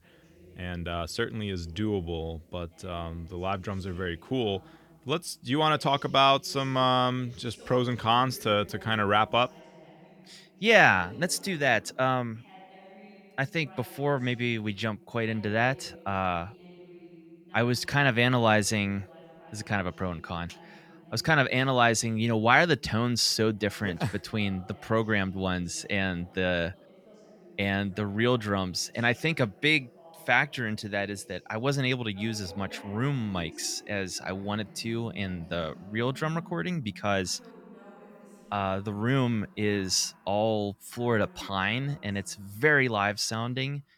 and uh, certainly is doable but um, the live drums are very cool. let's do you want to talk about some um, just pros and cons to to kind of wrap up? Yeah, let's do that. Um, I think before maybe we jump quite into that uh, I was kind of analyzing this is kind of a pro and con. I was kind of analyzing, you know, why are the tones so different between the programmed ones and the and the real drums? And I think a big factor into that is that I wasn't able to use as much room mics as I wanted to in the real drum recording because uh, the room is all Florida pine and it's very live sounding,